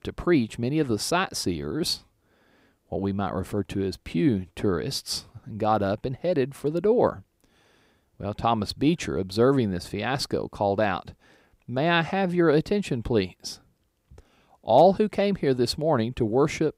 to preach, many of the sightseers-what we might refer to as pew tourists-got up and headed for the door. Well, Thomas Beecher, observing this fiasco, called out, May I have your attention, please. All who came here this morning to worship